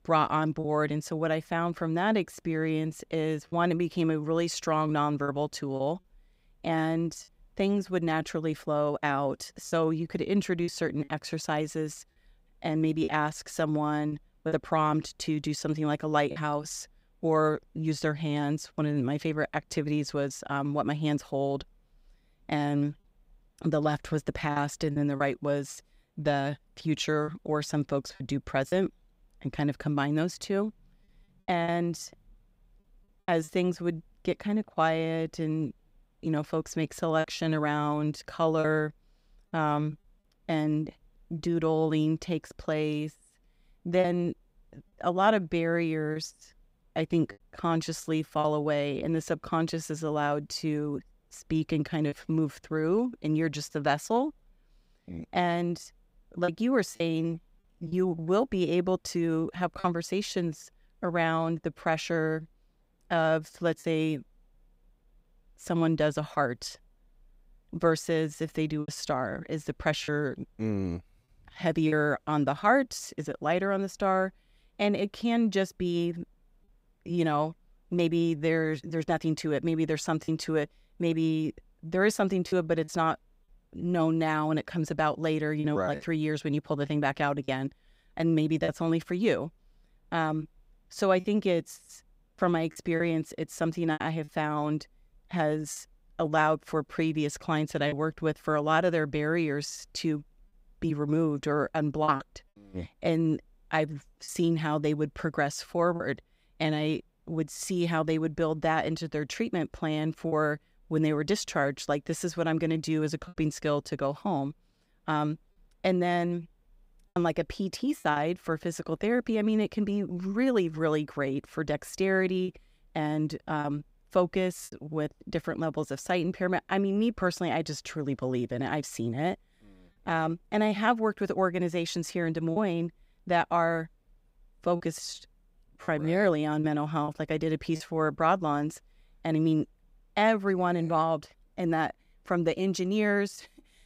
brought on board. And so, what I found from that experience is one, it became a really strong nonverbal tool and things would naturally flow out. So, you could introduce certain exercises and maybe ask someone with a prompt to do something like a lighthouse or use their hands. One of my favorite activities was um, What My Hands Hold. And the left was the past and then the right was the future, or some folks would do present. And kind of combine those two, and as things would get kind of quiet, and you know, folks make selection around color, um, and doodling takes place. Then a lot of barriers, I think, consciously fall away, and the subconscious is allowed to speak and kind of move through, and you're just the vessel. And like you were saying. You will be able to have conversations around the pressure of let's say someone does a heart versus if they do a star is the pressure mm. heavier on the heart is it lighter on the star and it can just be you know maybe there's there's nothing to it maybe there's something to it maybe there is something to it, but it's not known now and it comes about later you know right. like three years when you pull the thing back out again and maybe that's only for you um, so i think it's from my experience it's something that i have found has allowed for previous clients that i worked with for a lot of their barriers to be removed or unblocked mm-hmm. and i've seen how they would progress forward and i would see how they would build that into their treatment plan for when they were discharged, like, this is what I'm gonna do as a coping skill to go home. Um, and then, on like a PT side for physical therapy, I mean, it can be really, really great for dexterity and um, focus with different levels of sight impairment. I mean, me personally, I just truly believe in it. I've seen it. Um, and I have worked with organizations here in Des Moines that are focused primarily on mental health. Like, I did a piece for Broadlawns, and I mean, Everyone involved in that, from the engineers